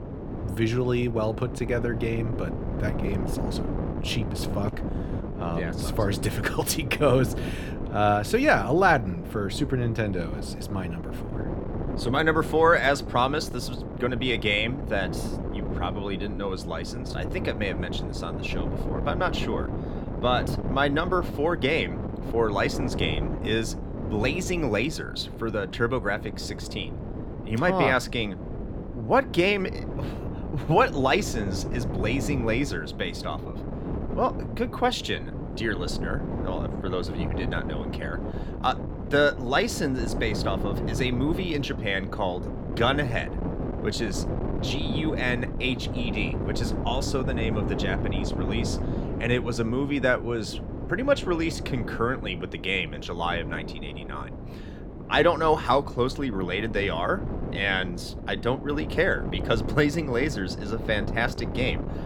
visually well put together game but that game is also cheap as fuck um, yeah, as far as difficulty goes uh, so, yeah, Aladdin for Super Nintendo is, is my number four. So, my number four, as promised, this is going to be a game that you probably didn't know was licensed. I think I may have mentioned this on the show before, but I'm not sure. But my number four game for license game is Blazing Lasers for the TurboGrafx 16. You might huh. be asking, what game, what license is Blazing Lasers based off of? well good question dear listener well, for those of you who did not know and care uh, the license is based off of is a movie in japan called gunhead which is g-u-n-h-e-d which is also the name of the japanese release and it was a movie that was pretty much released concurrently with the game in july of 1989 i don't know how closely related they are and i don't really care because blazing lasers is a fantastic game